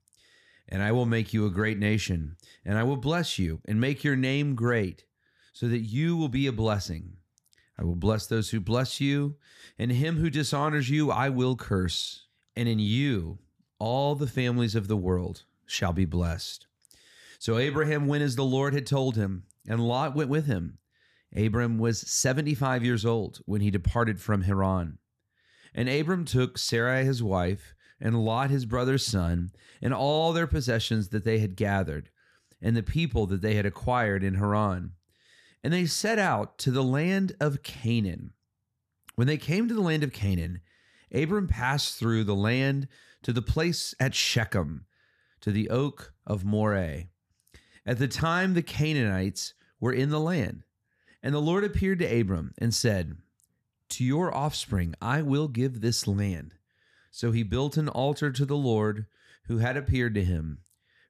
and I will make you a great nation, and I will bless you and make your name great, so that you will be a blessing. I will bless those who bless you, and him who dishonors you, I will curse, and in you all the families of the world shall be blessed. So Abraham went as the Lord had told him, and Lot went with him. Abram was seventy-five years old when he departed from Haran. And Abram took Sarai his wife, and Lot his brother's son, and all their possessions that they had gathered, and the people that they had acquired in Haran. And they set out to the land of Canaan. When they came to the land of Canaan, Abram passed through the land to the place at Shechem, to the oak of Moreh. At the time the Canaanites were in the land, and the Lord appeared to Abram and said, To your offspring I will give this land. So he built an altar to the Lord who had appeared to him.